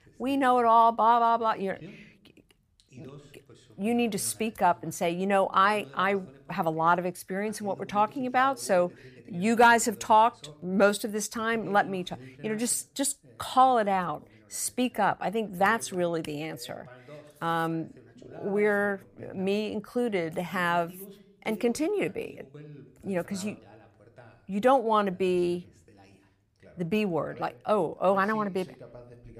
"We know it all, blah blah blah." You you need to speak up and say, "You know, I I have a lot of experience in what we're talking about." So you guys have talked most of this time. Let me talk. You know, just just call it out. Speak up. I think that's really the answer. Um, we're me included have and continue to be you know cuz you you don't want to be the b word like oh oh i don't want to be a